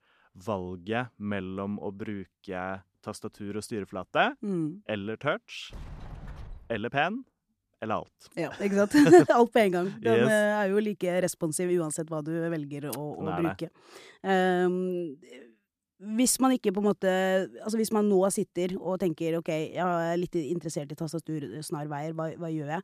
valget mellom å bruke tastatur og styreflate, mm. eller touch. Eller penn, eller alt. Ja, Ikke sant. alt på en gang. Den yes. er jo like responsiv uansett hva du velger å, å nei, nei. bruke. Um, hvis man ikke på en måte Altså hvis man nå sitter og tenker OK, jeg er litt interessert i tastaturet Snarveier, hva, hva gjør jeg?